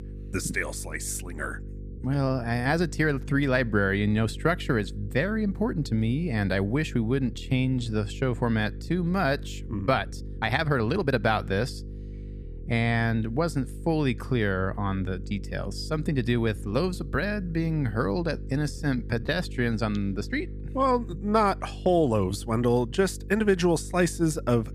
the stale slice slinger well as a tier 3 librarian you know structure is very important to me and i wish we wouldn't change the show format too much mm-hmm. but i have heard a little bit about this and wasn't fully clear on the details something to do with loaves of bread being hurled at innocent pedestrians on the street well not whole loaves wendell just individual slices of